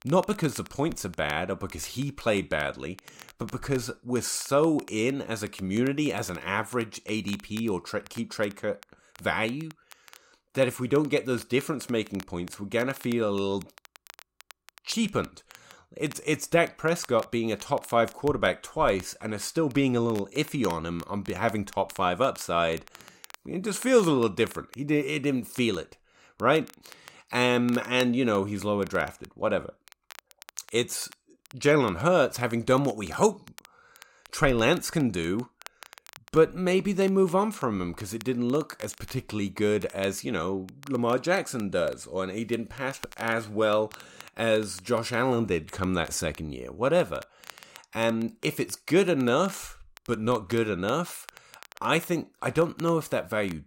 Not because the points are bad or because he played badly, but because we're so in as a community as an average ADP or tra- keep trade cut value that if we don't get those difference-making points, we're going to feel a little cheapened. It's, it's Dak Prescott being a top-five quarterback twice and is still being a little iffy on him on having top-five upside. It just feels a little different. He, di- he didn't feel it, right? Um, and, you know, he's lower drafted, whatever. It's Jalen Hurts having done what we hope Trey Lance can do but maybe they move on from him because it didn't look as particularly good as, you know, Lamar Jackson does. Or he didn't pass as well as Josh Allen did come that second year. Whatever. And if it's good enough, but not good enough, I think, I don't know if that value